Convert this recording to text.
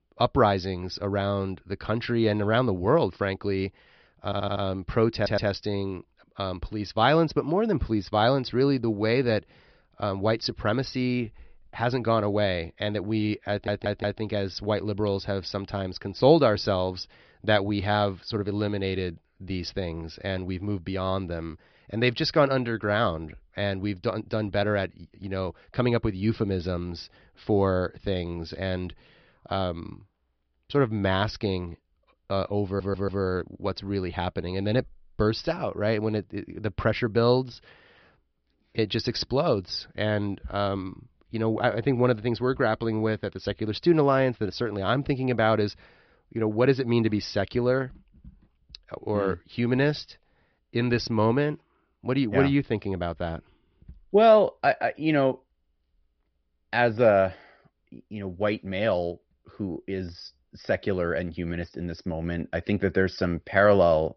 uprisings around the country and around the world, frankly, um, protesting um, police violence but more than police violence, really the way that um, white supremacy, hasn't gone away and that we I think as white liberals have sometimes consoled ourselves that we have sort of eliminated these things and we've moved beyond them and they've just gone underground and we've done done better at you know coming up with euphemisms for things and um, sort of masking uh, over what's really happening and then it bursts out right when it, it the pressure builds it just explodes and um you know i think one of the things we're grappling with at the secular student alliance that certainly i'm thinking about is you know what does it mean to be secular or mm. humanist in this moment what are you yeah. what are you thinking about that well I, I you know as a you know white male who is secular and humanist in this moment i think that there's some parallel